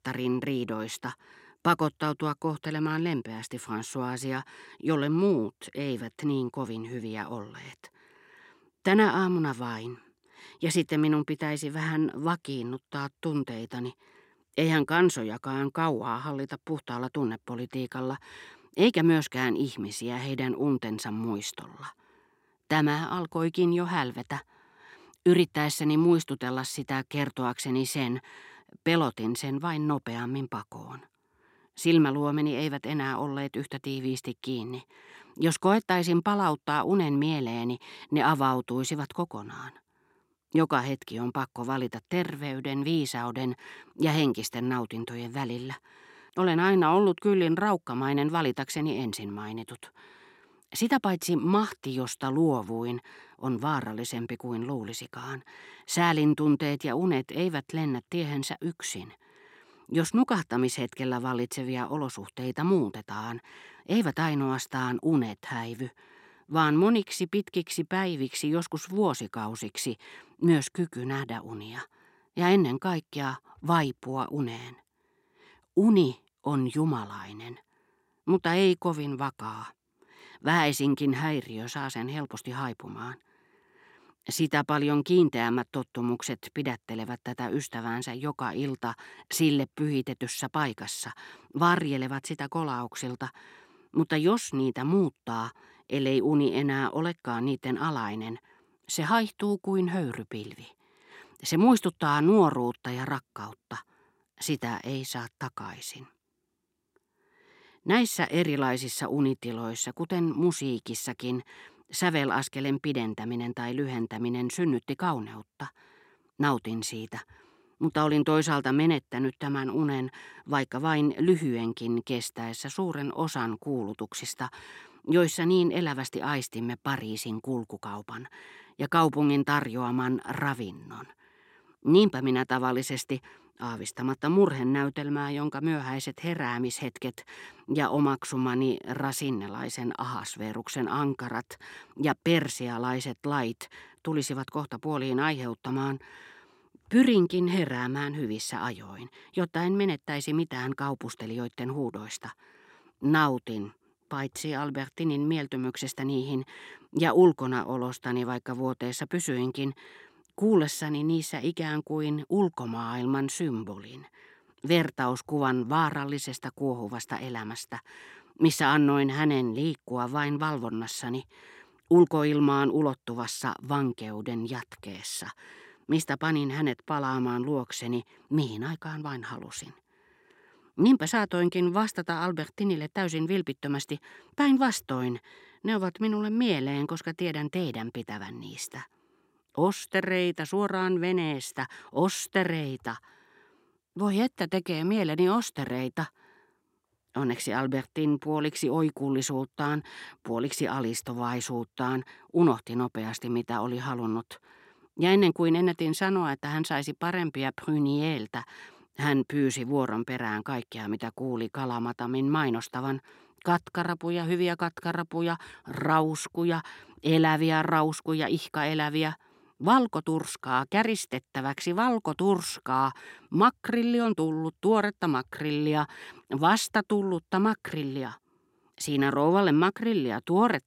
riidoista, pakottautua kohtelemaan lempeästi Fransuasia, jolle muut eivät niin kovin hyviä olleet. Tänä aamuna vain, ja sitten minun pitäisi vähän vakiinnuttaa tunteitani, eihän kansojakaan kauaa hallita puhtaalla tunnepolitiikalla, eikä myöskään ihmisiä heidän untensa muistolla. Tämä alkoikin jo hälvetä. Yrittäessäni muistutella sitä, kertoakseni sen, pelotin sen vain nopeammin pakoon. Silmäluomeni eivät enää olleet yhtä tiiviisti kiinni. Jos koettaisin palauttaa unen mieleeni, ne avautuisivat kokonaan. Joka hetki on pakko valita terveyden, viisauden ja henkisten nautintojen välillä. Olen aina ollut kyllin raukkamainen valitakseni ensin mainitut. Sitä paitsi mahti, josta luovuin, on vaarallisempi kuin luulisikaan. Säälin tunteet ja unet eivät lennä tiehensä yksin. Jos nukahtamishetkellä vallitsevia olosuhteita muutetaan, eivät ainoastaan unet häivy, vaan moniksi pitkiksi päiviksi, joskus vuosikausiksi, myös kyky nähdä unia. Ja ennen kaikkea vaipua uneen. Uni on jumalainen, mutta ei kovin vakaa. Vähäisinkin häiriö saa sen helposti haipumaan. Sitä paljon kiinteämmät tottumukset pidättelevät tätä ystäväänsä joka ilta sille pyhitetyssä paikassa, varjelevat sitä kolauksilta, mutta jos niitä muuttaa, eli uni enää olekaan niiden alainen, se haihtuu kuin höyrypilvi. Se muistuttaa nuoruutta ja rakkautta, sitä ei saa takaisin. Näissä erilaisissa unitiloissa, kuten musiikissakin, sävelaskelen pidentäminen tai lyhentäminen synnytti kauneutta. Nautin siitä, mutta olin toisaalta menettänyt tämän unen, vaikka vain lyhyenkin kestäessä suuren osan kuulutuksista, joissa niin elävästi aistimme Pariisin kulkukaupan ja kaupungin tarjoaman ravinnon. Niinpä minä tavallisesti aavistamatta murhennäytelmää, jonka myöhäiset heräämishetket ja omaksumani rasinnelaisen ahasveruksen ankarat ja persialaiset lait tulisivat kohta puoliin aiheuttamaan, pyrinkin heräämään hyvissä ajoin, jotta en menettäisi mitään kaupustelijoiden huudoista. Nautin paitsi Albertinin mieltymyksestä niihin ja ulkonaolostani, vaikka vuoteessa pysyinkin, kuullessani niissä ikään kuin ulkomaailman symbolin, vertauskuvan vaarallisesta kuohuvasta elämästä, missä annoin hänen liikkua vain valvonnassani, ulkoilmaan ulottuvassa vankeuden jatkeessa, mistä panin hänet palaamaan luokseni, mihin aikaan vain halusin. Niinpä saatoinkin vastata Albertinille täysin vilpittömästi, päinvastoin, ne ovat minulle mieleen, koska tiedän teidän pitävän niistä. Ostereita suoraan veneestä, ostereita. Voi, että tekee mieleni ostereita. Onneksi Albertin puoliksi oikullisuuttaan, puoliksi alistovaisuuttaan, unohti nopeasti mitä oli halunnut. Ja ennen kuin ennetin sanoa, että hän saisi parempia prynieltä, hän pyysi vuoron perään kaikkea mitä kuuli kalamatamin mainostavan. Katkarapuja, hyviä katkarapuja, rauskuja, eläviä rauskuja, ihka eläviä valkoturskaa käristettäväksi valkoturskaa. Makrilli on tullut tuoretta makrillia, vasta tullutta makrillia. Siinä rouvalle makrillia,